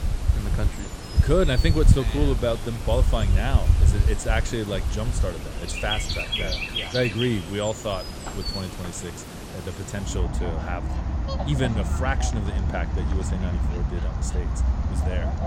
in the country. It could, and I think what's so Damn. cool about them qualifying now is mm-hmm. that it's actually like jump started that, it's fast tracked yeah. that. Yeah, yeah, I agree. We all thought with 2026 that the potential to have. Even a fraction of the impact that USA '94 did on the states mm-hmm. was there.